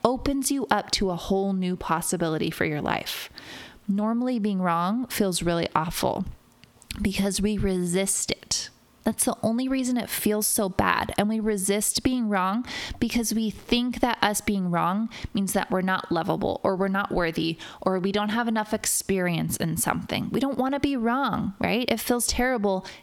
opens you up to a whole new possibility for your life. Normally, being wrong feels really awful because we resist it. That's the only reason it feels so bad. And we resist being wrong because we think that us being wrong means that we're not lovable or we're not worthy or we don't have enough experience in something. We don't want to be wrong, right? It feels terrible.